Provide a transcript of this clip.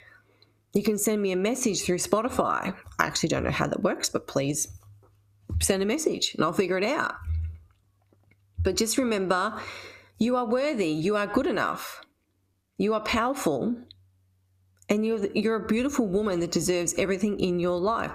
You can send me a message through Spotify. I actually don't know how that works but please send a message and I'll figure it out. But just remember, you are worthy, you are good enough. You are powerful and you're you're a beautiful woman that deserves everything in your